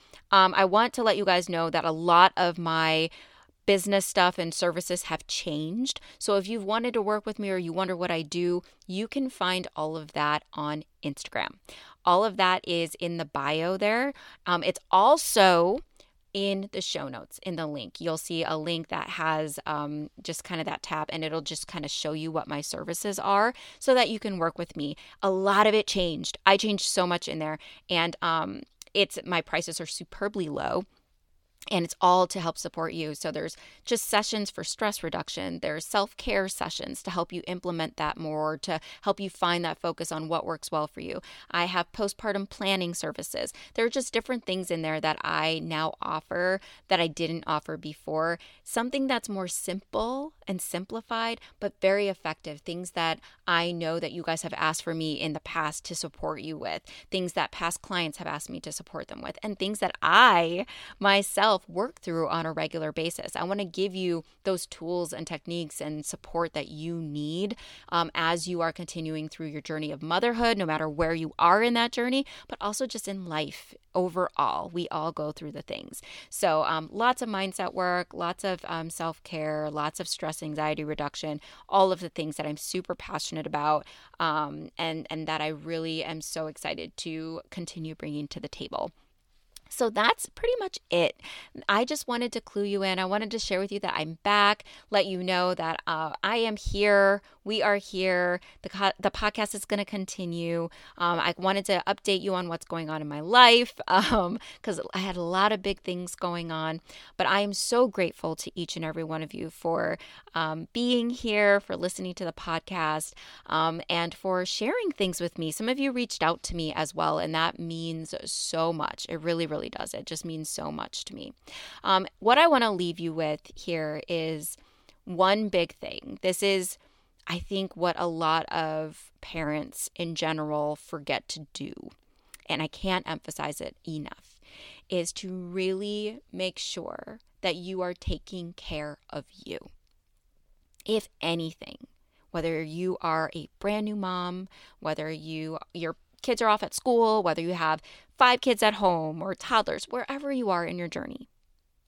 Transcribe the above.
um, I want to let you guys know that a lot of my business stuff and services have changed. So if you've wanted to work with me or you wonder what I do, you can find all of that on Instagram. All of that is in the bio there. Um, It's also. In the show notes, in the link, you'll see a link that has um, just kind of that tab, and it'll just kind of show you what my services are, so that you can work with me. A lot of it changed. I changed so much in there, and um, it's my prices are superbly low. And it's all to help support you. So there's just sessions for stress reduction. There's self care sessions to help you implement that more, to help you find that focus on what works well for you. I have postpartum planning services. There are just different things in there that I now offer that I didn't offer before. Something that's more simple and simplified, but very effective. Things that I know that you guys have asked for me in the past to support you with, things that past clients have asked me to support them with, and things that I myself, Work through on a regular basis. I want to give you those tools and techniques and support that you need um, as you are continuing through your journey of motherhood, no matter where you are in that journey, but also just in life overall. We all go through the things. So, um, lots of mindset work, lots of um, self care, lots of stress, anxiety reduction, all of the things that I'm super passionate about um, and, and that I really am so excited to continue bringing to the table. So that's pretty much it. I just wanted to clue you in. I wanted to share with you that I'm back. Let you know that uh, I am here. We are here. The co- the podcast is going to continue. Um, I wanted to update you on what's going on in my life because um, I had a lot of big things going on. But I am so grateful to each and every one of you for um, being here, for listening to the podcast, um, and for sharing things with me. Some of you reached out to me as well, and that means so much. It really, really. Really does it just means so much to me um, what i want to leave you with here is one big thing this is i think what a lot of parents in general forget to do and i can't emphasize it enough is to really make sure that you are taking care of you if anything whether you are a brand new mom whether you you're Kids are off at school, whether you have five kids at home or toddlers, wherever you are in your journey,